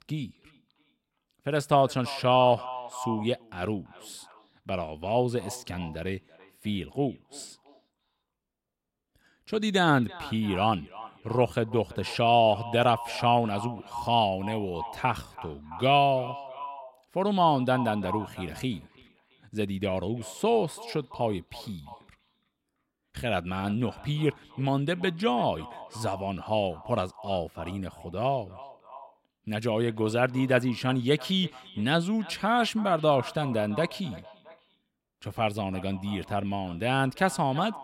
فرستادشان شاه سوی عروس بر آواز اسکندر فیلغوس چو دیدند پیران رخ دخت شاه درفشان از او خانه و تخت و گاه فرو در او خیر خیر زدیدار او سست شد پای پیر خردمند نه پیر مانده به جای زبانها پر از آفرین خدای نجای گذر دید از ایشان یکی نزو چشم برداشتن دندکی چو فرزانگان دیرتر ماندند کس آمد